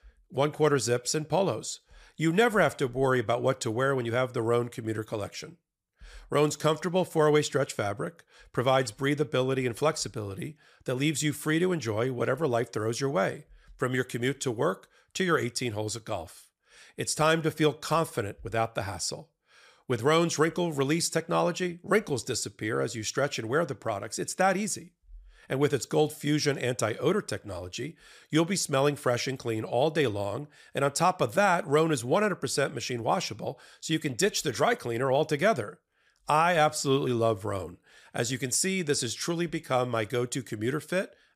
one quarter zips and polos you never have to worry about what to wear when you have the roan commuter collection roan's comfortable four-way stretch fabric provides breathability and flexibility that leaves you free to enjoy whatever life throws your way from your commute to work to your 18 holes of golf. It's time to feel confident without the hassle. With Roan's Wrinkle Release Technology, wrinkles disappear as you stretch and wear the products. It's that easy. And with its Gold Fusion Anti-Odor Technology, you'll be smelling fresh and clean all day long. And on top of that, Roan is 100% machine washable, so you can ditch the dry cleaner altogether. I absolutely love Roan. As you can see, this has truly become my go-to commuter fit